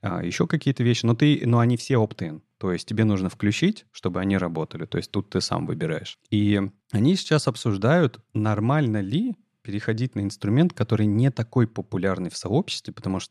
еще какие-то вещи, но, ты, но они все опт- ин То есть тебе нужно включить, чтобы они работали. То есть, тут ты сам выбираешь. И они сейчас обсуждают, нормально ли переходить на инструмент, который не такой популярный в сообществе, потому